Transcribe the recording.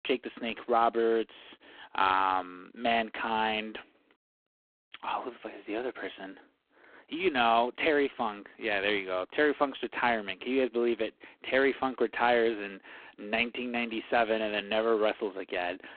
uh, Jake the Snake Roberts, um, mankind. Oh, who the fuck is the other person? You know Terry Funk, yeah, there you go. Terry Funk's retirement. Can you guys believe it? Terry Funk retires in 1997 and then never wrestles again.